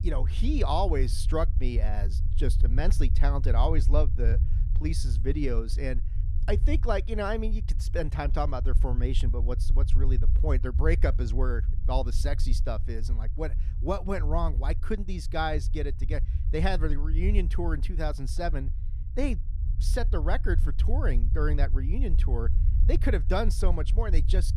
you know, he always struck me as just immensely talented. I always loved the Police's videos, and I think like you know, I mean, you could spend time talking about their formation, but what's what's really the point? Their breakup is where all the sexy stuff is, and like what what went wrong? Why couldn't these guys get it together? They had the reunion tour in two thousand seven. They set the record for touring during that reunion tour. They could have done so much more. And they just